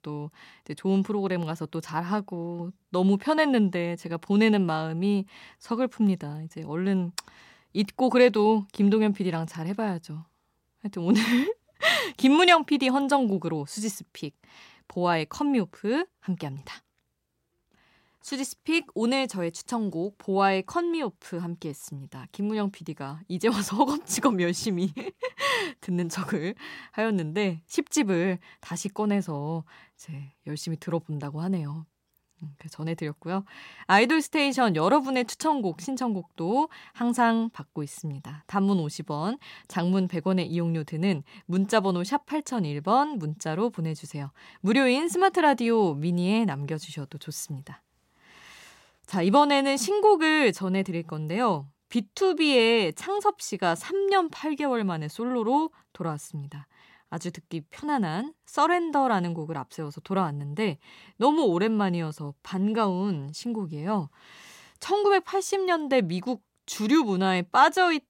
이제 좋은 프로그램 가서 또잘 하고 너무 편했는데 제가 보내는 마음이 서글픕니다 이제 얼른 잊고 그래도 김동현 PD랑 잘 해봐야죠. 하여튼 오늘 김문영 PD 헌정곡으로 수지스픽 보아의 컵뮤오프 함께합니다. 수지스픽 오늘 저의 추천곡 보아의 컵뮤오프 함께했습니다. 김문영 PD가 이제 와서 허겁지겁 열심히. 듣는 척을 하였는데, 10집을 다시 꺼내서 이제 열심히 들어본다고 하네요. 전해드렸고요. 아이돌 스테이션 여러분의 추천곡, 신청곡도 항상 받고 있습니다. 단문 50원, 장문 100원의 이용료 드는 문자번호 샵 8001번 문자로 보내주세요. 무료인 스마트라디오 미니에 남겨주셔도 좋습니다. 자, 이번에는 신곡을 전해드릴 건데요. 비투비의 창섭씨가 3년 8개월 만에 솔로로 돌아왔습니다. 아주 듣기 편안한 서렌더라는 곡을 앞세워서 돌아왔는데 너무 오랜만이어서 반가운 신곡이에요. 1980년대 미국 주류 문화에